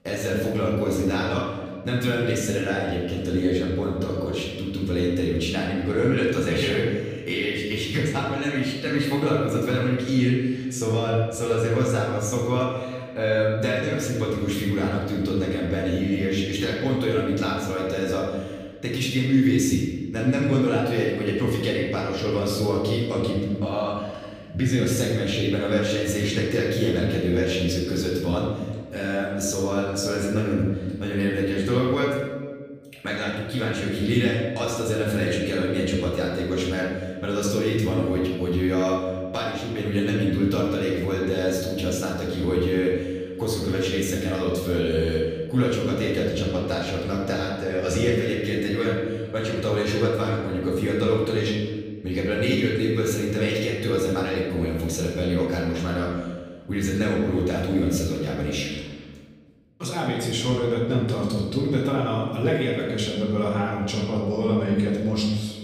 ezzel foglalkozni nála. Nem tudom, emlékszel -e rá egyébként a Liesen pont, akkor is tudtunk vele interjút csinálni, mikor ömlött az eső, és, igazából nem is, nem is foglalkozott vele, mondjuk ír, szóval, szóval azért hozzá van szokva, de egy nagyon szimpatikus figurának tűnt ott nekem Ben Healy, és, tényleg pont olyan, amit látsz rajta, ez a te kicsit ilyen művészi, nem, nem gondolnád, hogy egy, egy profi kerékpárosról van szó, aki, aki bizonyos szegmenseiben a versenyzésnek tényleg kiemelkedő versenyzők között van. Szóval, szóval ez egy nagyon, nagyon érdekes dolog volt. Meglátjuk, kíváncsiak hílire azt azért ne felejtsük el, hogy milyen csapatjátékos, mert, mert az a story itt van, hogy, hogy a Párizs Rubén ugyan nem indult tartalék volt, de ezt úgy használta ki, hogy koszkoköves részeken adott föl kulacsokat, ételt a csapattársaknak, tehát az IF egyébként egy olyan, olyan csapat, ahol én sokat várok mondjuk a fiataloktól, és még ebből a négy-öt névből szerintem egy-kettő azért már elég komolyan fog szerepelni, akár most már a úgynevezett Neopro, tehát szezonjában is. Az ABC sorrendet nem tartottuk, de talán a, a, legérdekesebb ebből a három csapatból, amelyiket most